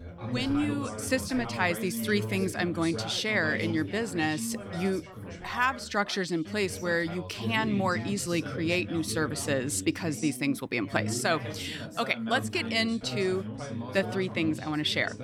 when you systematize these three things i'm going to share in your business you have structures in place where you can more easily create new services because these things will be in place. So, okay, let's get into the three things I want to share.